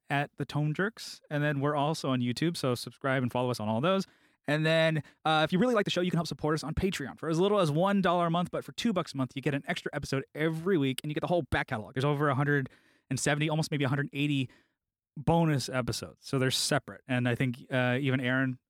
at the tone jerks and then we're also on youtube so subscribe and follow us on all those and then, uh, if you really like the show, you can help support us on Patreon for as little as $1 a month, but for two bucks a month, you get an extra episode every week and you get the whole back catalog. There's over 170, almost maybe 180 bonus episodes. So they're separate. And I think uh, even Aaron,